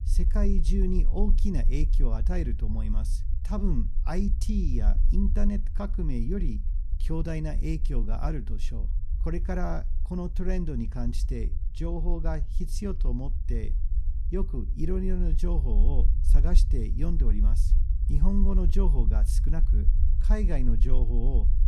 世界中に大きな影響を与えると思います。多分 IT やインターネット革命より強大な影響があるとしょう。これからこのトレンドに関して情報が必要と思ってよくいろいろな情報を探して読んでおります。日本語の情報が少なく海外の情報を